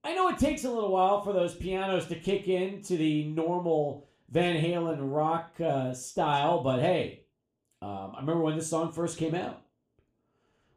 I know it takes a little while for those pianos to kick in to the normal Van Halen rock uh, style, but hey, um, I remember when this song first came out.